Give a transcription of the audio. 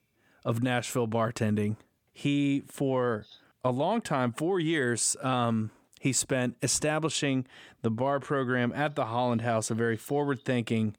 of Nashville bartending. He, for a long time, four years, um, he spent establishing the bar program at the Holland House, a very forward thinking